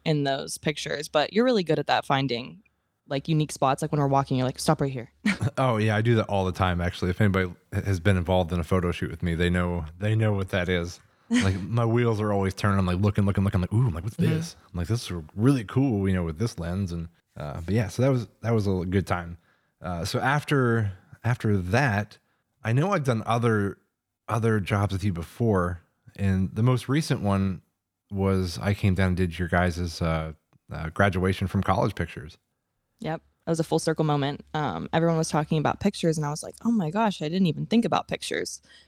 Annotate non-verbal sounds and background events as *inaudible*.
in those pictures. But you're really good at that finding, like unique spots. Like when we're walking, you're like, stop right here. *laughs* oh yeah, I do that all the time. Actually, if anybody has been involved in a photo shoot with me, they know they know what that is. *laughs* like my wheels are always turning. I'm like looking, looking, looking I'm like, ooh, I'm like, what's this? Mm-hmm. I'm like, this is really cool, you know, with this lens. And uh but yeah, so that was that was a good time. Uh so after after that, I know I've done other other jobs with you before, and the most recent one was I came down and did your guys's uh uh graduation from college pictures. Yep. That was a full circle moment. Um everyone was talking about pictures and I was like, Oh my gosh, I didn't even think about pictures.